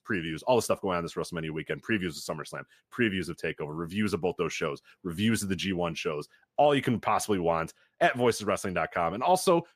previews, all the stuff going on this WrestleMania weekend, previews of SummerSlam, previews of TakeOver, reviews of both those shows, reviews of the G1 shows, all you can possibly want at voiceswrestling.com and also